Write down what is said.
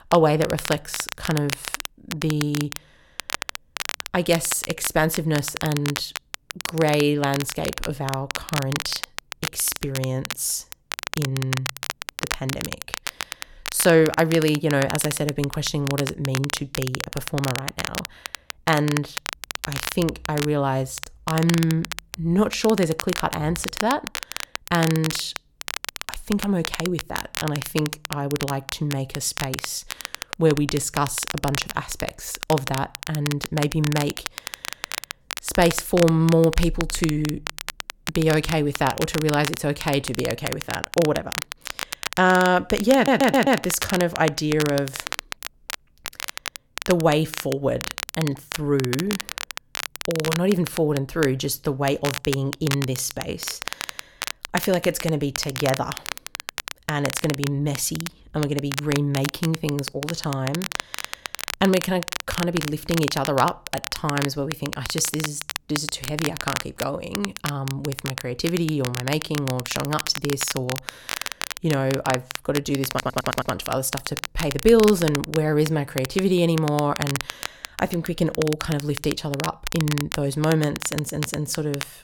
a way that reflects kind of the. I guess, expansiveness and grey landscape of our current experience in the pandemic. So, I really, you know, as I said, I've been questioning what does it mean to be a performer right now? And I think I realized I'm not sure there's a clear cut answer to that. And I think I'm okay with that. And I think I would like to make a space. Where we discuss a bunch of aspects of that and maybe make space for more people to be okay with that or to realize it's okay to be okay with that or whatever. Uh, but yeah, this kind of idea of the way forward and through, or not even forward and through, just the way of being in this space, I feel like it's gonna be together. And it's going to be messy, and we're going to be remaking things all the time, and we're kind of kind of be lifting each other up at times where we think, "I just this is, this is too heavy. I can't keep going um, with my creativity or my making or showing up to this." Or, you know, I've got to do this bunch of other stuff to pay the bills, and where is my creativity anymore? And I think we can all kind of lift each other up in those moments and sort of,